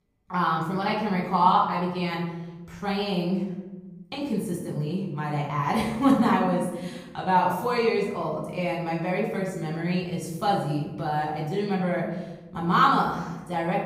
um, from what i can recall i began praying Inconsistently, might I add, when I was about four years old. And my very first memory is fuzzy, but I do remember my mama